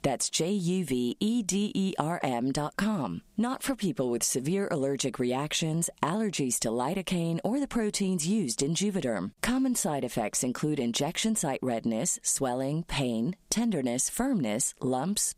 That's j u v e d e r m.com. Not for people with severe allergic reactions, allergies to lidocaine or the proteins used in Juvederm. Common side effects include injection site redness, swelling, pain, tenderness, firmness, lumps,